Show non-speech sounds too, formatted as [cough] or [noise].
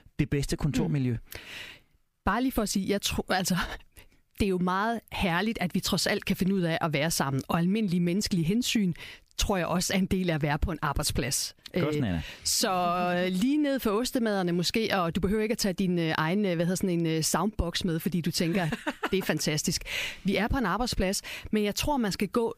det bedste kontormiljø? Mm. Bare lige for at sige, jeg tror, altså, det er jo meget herligt, at vi trods alt kan finde ud af at være sammen. Og almindelige menneskelige hensyn, tror jeg også er en del af at være på en arbejdsplads. Godt, Æh, så [laughs] lige ned for ostemaderne måske, og du behøver ikke at tage din øh, egen hvad hedder sådan en, øh, soundbox med, fordi du tænker, [laughs] at det er fantastisk. Vi er på en arbejdsplads, men jeg tror, man skal gå